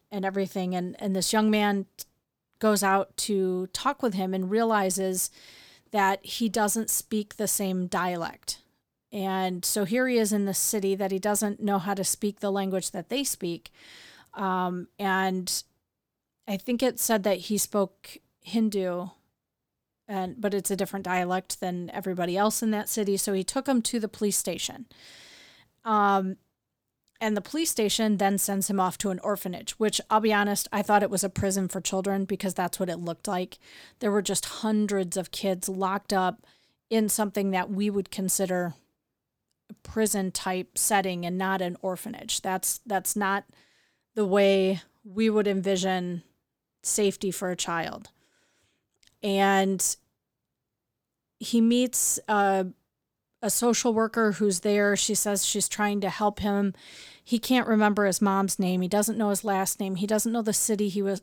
and everything and and this young man t- goes out to talk with him and realizes that he doesn't speak the same dialect and so here he is in the city that he doesn't know how to speak the language that they speak um, and I think it said that he spoke Hindu and but it's a different dialect than everybody else in that city so he took him to the police station. Um, and the police station then sends him off to an orphanage, which I'll be honest, I thought it was a prison for children because that's what it looked like. There were just hundreds of kids locked up in something that we would consider a prison type setting and not an orphanage. That's, that's not the way we would envision safety for a child. And he meets a uh, a social worker who's there she says she's trying to help him he can't remember his mom's name he doesn't know his last name he doesn't know the city he was